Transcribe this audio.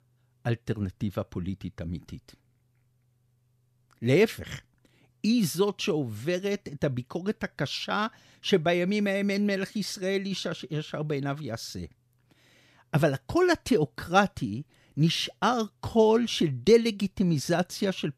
אלטרנטיבה פוליטית אמיתית. להפך. היא זאת שעוברת את הביקורת הקשה שבימים ההם אין מלך ישראלי שישר בעיניו יעשה. אבל הקול התיאוקרטי נשאר קול של דה-לגיטימיזציה של